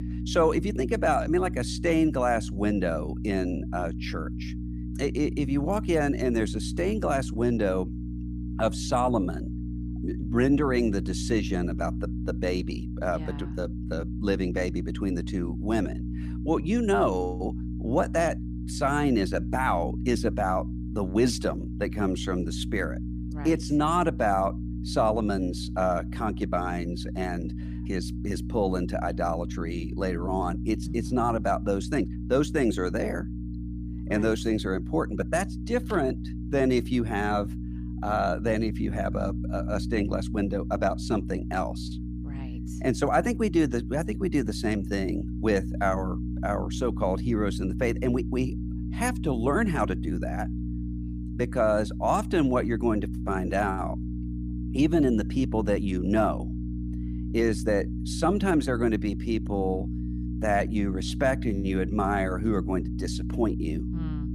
So if you think about, I mean, like a stained glass window in a church, if you walk in and there's a stained glass window of Solomon rendering the decision about the the baby, uh, yeah. bet- the the living baby between the two women. Well, you know what that sign is about is about. The wisdom that comes from the Spirit. Right. It's not about Solomon's uh, concubines and his his pull into idolatry later on. It's mm-hmm. it's not about those things. Those things are there, and right. those things are important. But that's different than if you have uh, than if you have a a stained glass window about something else. Right. And so I think we do the I think we do the same thing with our our so called heroes in the faith, and we we have to learn how to do that. Because often, what you're going to find out, even in the people that you know, is that sometimes there are going to be people that you respect and you admire who are going to disappoint you. Mm.